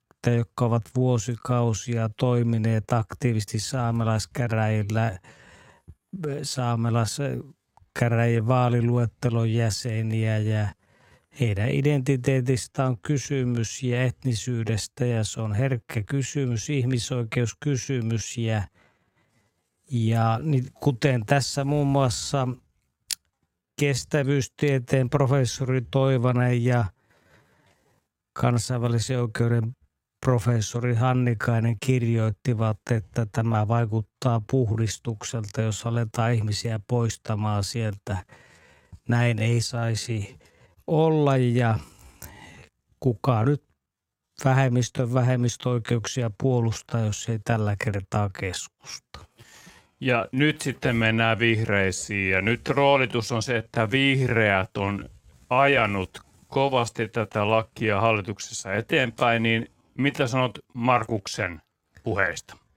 jotka ovat vuosikausia toimineet aktiivisesti saamelaiskäräjillä, saamelais käräjä vaaliluettelon jäseniä ja heidän identiteetistä on kysymys ja etnisyydestä ja se on herkkä kysymys, ihmisoikeuskysymys ja, ja niin, kuten tässä muun mm. muassa kestävyystieteen professori Toivonen ja kansainvälisen oikeuden professori Hannikainen kirjoittivat, että tämä vaikuttaa puhdistukselta, jos aletaan ihmisiä poistamaan sieltä, näin ei saisi olla ja kuka nyt Vähemmistön vähemmistöoikeuksia puolustaa, jos ei tällä kertaa keskusta. Ja nyt sitten mennään vihreisiin. Ja nyt roolitus on se, että vihreät on ajanut kovasti tätä lakia hallituksessa eteenpäin. Niin mitä sanot Markuksen puheesta?